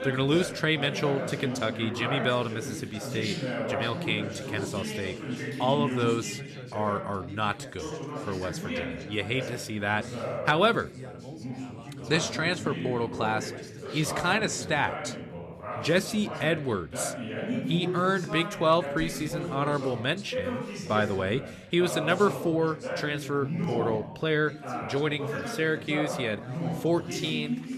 They're gonna lose Trey Mitchell to Kentucky, Jimmy Bell to Mississippi State, Jamil King to Kennesaw State. All of those are are not good for West Virginia. You hate to see that. However. This transfer portal class is kind of stacked. Jesse Edwards, he earned Big 12 preseason honorable mention, by the way. He was the number four transfer portal player joining from Syracuse. He had